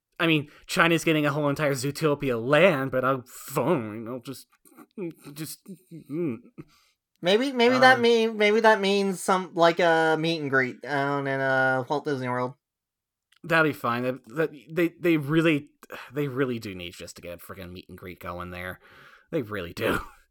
I mean, China's getting a whole entire Zootopia land, but I'll phone. You know, I'll just just mm. maybe maybe um, that mean maybe that means some like a meet and greet down uh, in a Walt Disney World. That'd be fine. They, they, they, really, they really, do need just to get a freaking meet and greet going there. They really do.